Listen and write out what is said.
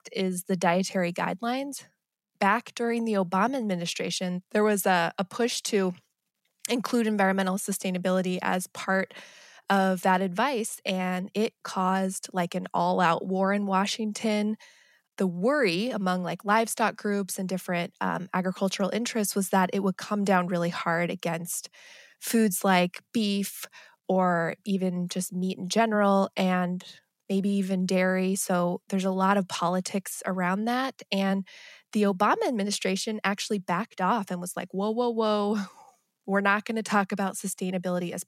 is the dietary guidelines. Back during the Obama administration, there was a, a push to include environmental sustainability as part of that advice, and it caused like an all out war in Washington the worry among like livestock groups and different um, agricultural interests was that it would come down really hard against foods like beef or even just meat in general and maybe even dairy so there's a lot of politics around that and the obama administration actually backed off and was like whoa whoa whoa we're not going to talk about sustainability as